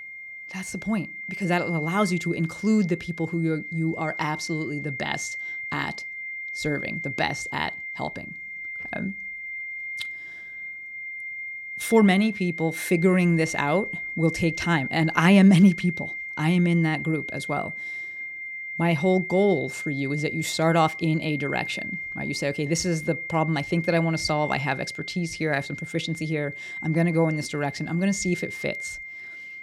That's the point, because that allows you to include the people who you are absolutely the best at serving, the best at helping. OK? For many people, figuring this out will take time. And I am many people. I am in that group as well. My whole goal for you is that you start off in a direction, right? You say, okay, this is the problem I think that I want to solve. I have expertise here. I have some proficiency here. I'm going to go in this direction. I'm going to see if it fits.